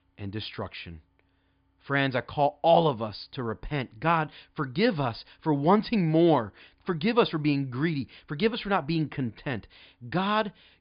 and destruction. Friends, I call all of us to repent. God, forgive us for wanting more. Forgive us for being greedy. Forgive us for not being content. God,